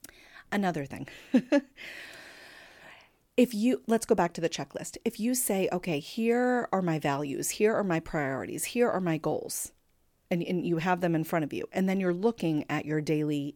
Another thing, if you let's go back to the checklist, if you say, okay, here are my values, here are my priorities, here are my goals. And, and you have them in front of you, and then you're looking at your daily